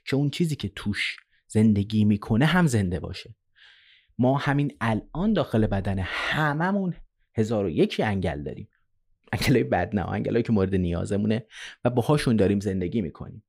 که اون چیزی که توش زندگی میکنه هم زنده باشه ما همین الان داخل بدن هممون هزار و یکی انگل داریم انگلهای بد نه انگلهایی که مورد نیازمونه و باهاشون داریم زندگی میکنیم